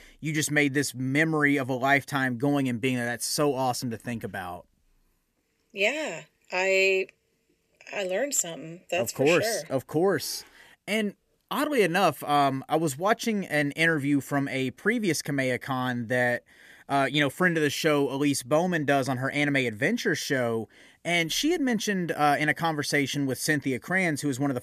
you just made this memory of a lifetime going and being there. That's so awesome to think about. Yeah. I I learned something. That's of course, for sure. Of course, and oddly enough, um, I was watching an interview from a previous Kameacon that uh, you know friend of the show Elise Bowman does on her anime adventure show, and she had mentioned uh, in a conversation with Cynthia Kranz, who is one of